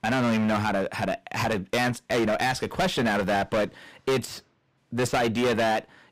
And I don't even know how to how to, how to answer, you know ask a question out of that, but it's this idea that